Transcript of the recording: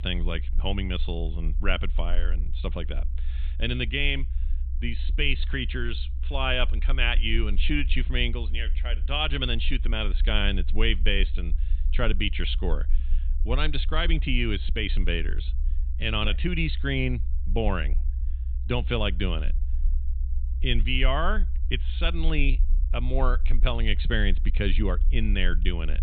things like homing missiles and rapid fire and stuff like that. And in the game, these space creatures fly up and come at you and shoot at you from angles and you have to try to dodge them and then shoot them out of the sky and it's wave based and try to beat your score. What I'm describing to you is Space Invaders and on a 2D screen, boring. Don't feel like doing it. In VR, it's suddenly a more compelling experience because you are in there doing it,